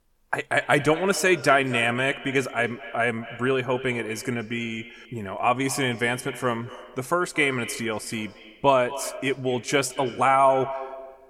I, I don't wanna say dynamic because I'm I'm really hoping it is gonna be, you know, obviously an advancement from the first game and its DLC, but it will just allow